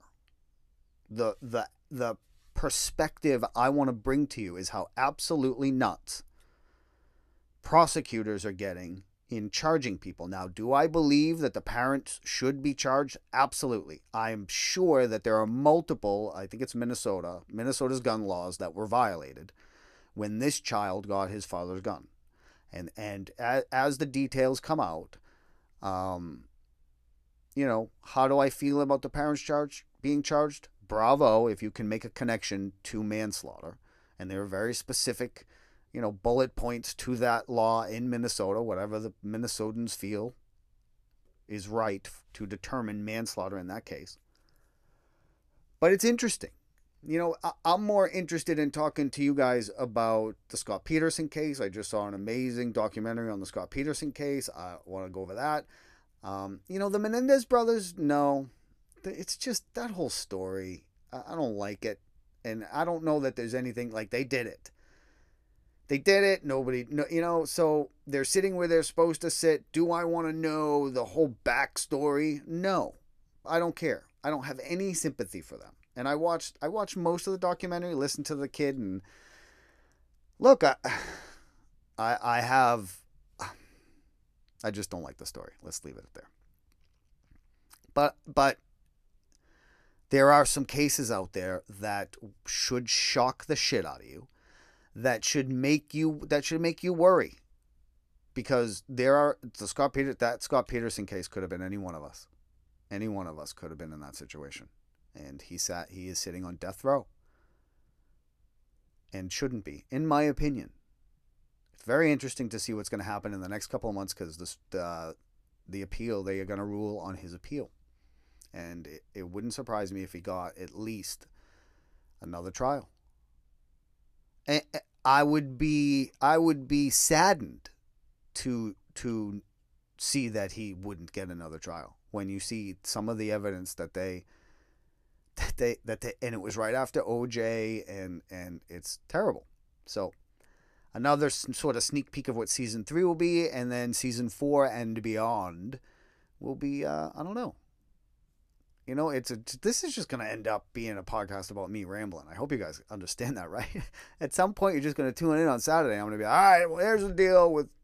the the the perspective I wanna to bring to you is how absolutely nuts prosecutors are getting in charging people. Now, do I believe that the parents should be charged? Absolutely. I'm sure that there are multiple, I think it's Minnesota, Minnesota's gun laws that were violated when this child got his father's gun. And, and as the details come out, um, you know, how do I feel about the parents charge being charged? Bravo, if you can make a connection to manslaughter. And there are very specific you know bullet points to that law in Minnesota, whatever the Minnesotans feel is right to determine manslaughter in that case. But it's interesting. You know, I'm more interested in talking to you guys about the Scott Peterson case. I just saw an amazing documentary on the Scott Peterson case. I want to go over that. Um, you know, the Menendez brothers, no. It's just that whole story. I don't like it. And I don't know that there's anything like they did it. They did it. Nobody, no, you know, so they're sitting where they're supposed to sit. Do I want to know the whole backstory? No. I don't care. I don't have any sympathy for them. And I watched, I watched most of the documentary, listened to the kid and look, I, I, I have, I just don't like the story. Let's leave it there. But, but there are some cases out there that should shock the shit out of you. That should make you, that should make you worry because there are the Scott Peter, that Scott Peterson case could have been any one of us. Any one of us could have been in that situation. And he sat. He is sitting on death row. And shouldn't be, in my opinion. It's very interesting to see what's going to happen in the next couple of months because the uh, the appeal. They are going to rule on his appeal, and it, it wouldn't surprise me if he got at least another trial. And I would be I would be saddened to to see that he wouldn't get another trial when you see some of the evidence that they. That, they, that they, and it was right after OJ, and and it's terrible. So, another sort of sneak peek of what season three will be, and then season four and beyond will be, uh, I don't know. You know, it's a. This is just going to end up being a podcast about me rambling. I hope you guys understand that, right? At some point, you're just going to tune in on Saturday. I'm going to be, like, all right. Well, here's the deal with